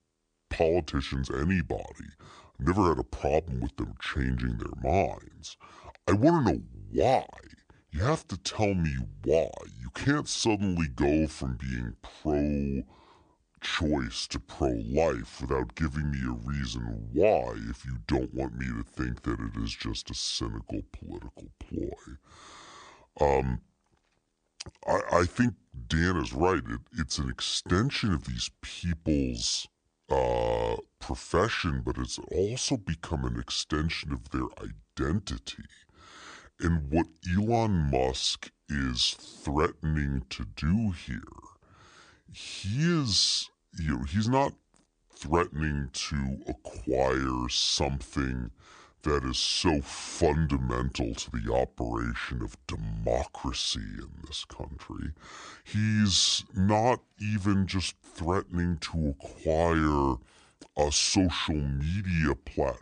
Politicians, anybody. I've never had a problem with them changing their minds. I want to know why. You have to tell me why. You can't suddenly go from being pro choice to pro life without giving me a reason why if you don't want me to think that it is just a cynical political ploy. Um, I, I think Dan is right. It, it's an extension of these people's uh, profession, but it's also become an extension of their identity. And what Elon Musk is threatening to do here, he is, you know, he's not. Threatening to acquire something that is so fundamental to the operation of democracy in this country. He's not even just threatening to acquire a social media